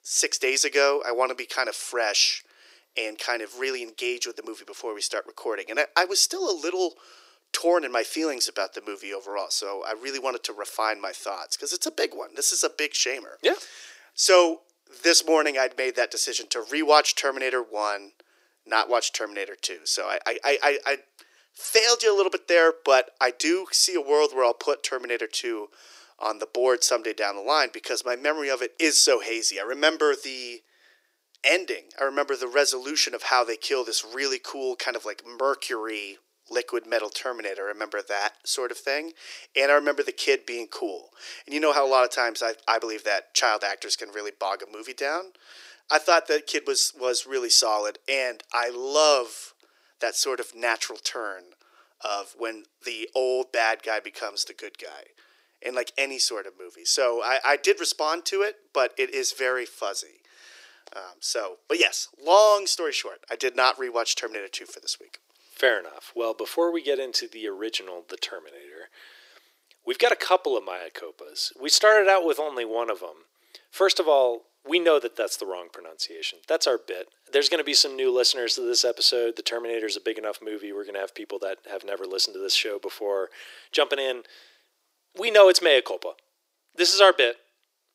six days ago i want to be kind of fresh and kind of really engage with the movie before we start recording and i, I was still a little Torn in my feelings about the movie overall. So I really wanted to refine my thoughts because it's a big one. This is a big shamer. Yeah. So this morning I'd made that decision to rewatch Terminator 1, not watch Terminator 2. So I, I, I, I failed you a little bit there, but I do see a world where I'll put Terminator 2 on the board someday down the line because my memory of it is so hazy. I remember the ending, I remember the resolution of how they kill this really cool kind of like Mercury liquid metal terminator I remember that sort of thing and i remember the kid being cool and you know how a lot of times I, I believe that child actors can really bog a movie down i thought that kid was was really solid and i love that sort of natural turn of when the old bad guy becomes the good guy in like any sort of movie so i, I did respond to it but it is very fuzzy um, so but yes long story short i did not rewatch terminator 2 for this week Fair enough. Well, before we get into the original The Terminator, we've got a couple of Maya We started out with only one of them. First of all, we know that that's the wrong pronunciation. That's our bit. There's going to be some new listeners to this episode. The Terminator is a big enough movie. We're going to have people that have never listened to this show before jumping in. We know it's Maya Copa. This is our bit.